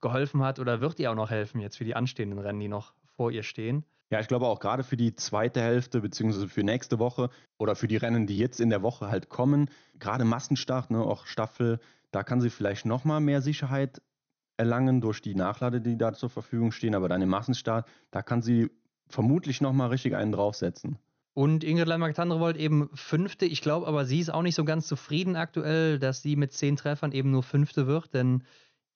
geholfen hat oder wird ihr auch noch helfen jetzt für die anstehenden Rennen, die noch vor ihr stehen. Ja, ich glaube auch gerade für die zweite Hälfte bzw. für nächste Woche oder für die Rennen, die jetzt in der Woche halt kommen, gerade Massenstart, ne, auch Staffel, da kann sie vielleicht nochmal mehr Sicherheit erlangen durch die Nachlade, die da zur Verfügung stehen, aber dann im Massenstart, da kann sie vermutlich nochmal richtig einen draufsetzen. Und Ingrid landmark wollte eben Fünfte. Ich glaube, aber sie ist auch nicht so ganz zufrieden aktuell, dass sie mit zehn Treffern eben nur Fünfte wird. Denn,